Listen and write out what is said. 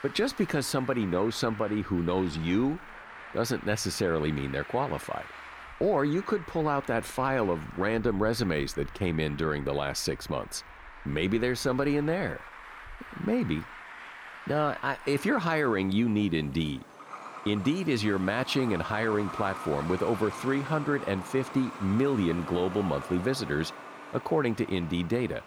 But just because somebody knows somebody who knows you doesn't necessarily mean they're qualified. Or you could pull out that file of random resumes that came in during the last six months. Maybe there's somebody in there. Maybe. Now, I, if you're hiring, you need indeed. Indeed is your matching and hiring platform with over 350 million global monthly visitors according to Indeed data